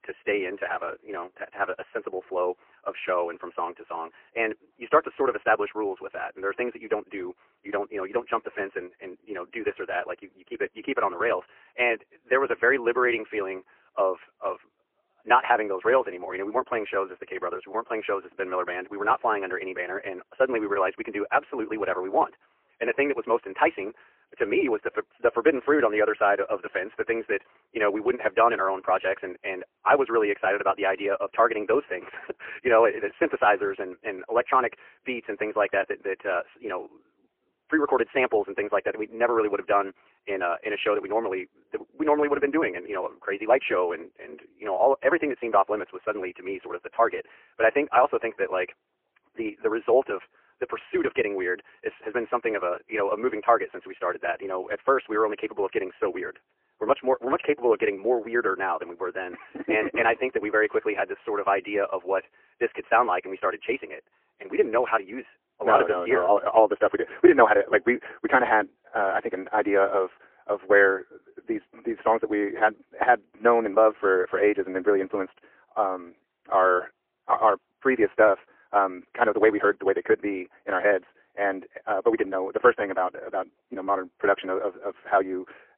to stay in to have a you know to, to have a, a sensible flow of show and from song to song and you start to sort of establish rules with that and there are things that you don't do you don't you know you don't jump the fence and, and you know do this or that like you, you keep it you keep it on the rails and there was a very liberating feeling of, of not having those rails anymore you know we weren't playing shows as the K brothers we weren't playing shows as the Ben Miller band we were not flying under any banner and suddenly we realized we can do absolutely whatever we want and the thing that was most enticing to me was the for, the forbidden fruit on the other side of the fence the things that you know we wouldn't have done in our own projects and and i was really excited about the idea of targeting those things you know the synthesizers and and electronic beats and things like that that that uh, you know pre-recorded samples and things like that that we never really would have done in uh, in a show that we normally that we normally would have been doing, and you know, a crazy light show, and and you know, all everything that seemed off limits was suddenly to me sort of the target. But I think I also think that like the the result of the pursuit of getting weird is, has been something of a you know a moving target since we started that. You know, at first we were only capable of getting so weird. We're much more we're much capable of getting more weirder now than we were then and and I think that we very quickly had this sort of idea of what this could sound like and we started chasing it and we didn't know how to use a no, lot of no, this gear no. all, all of the stuff we did we didn't know how to like we we kind of had uh, i think an idea of of where these these songs that we had had known and loved for for ages and then really influenced. Um, our our previous stuff, um, kind of the way we heard the way they could be in our heads, and uh, but we didn't know the first thing about about you know modern production of of, of how you